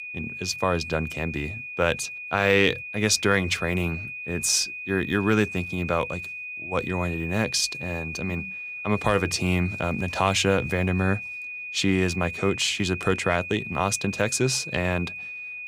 I mean, as far as done can be. But I I guess during training, it's you're you're really thinking about like what you're going to do next, and I mean I'm a part of a team, um, Natasha Vandermeer she is my coach she's a pro triathlete in austin texas and